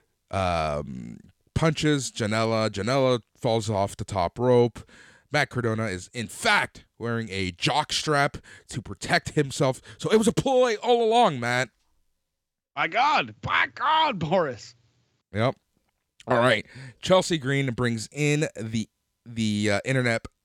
punches Janela. Janela falls off the top rope. Matt Cardona is in fact wearing a jock strap to protect himself, so it was a ploy all along, Matt. My God, my God, Boris. Yep. All, all right. right. Chelsea Green brings in the the uh, internet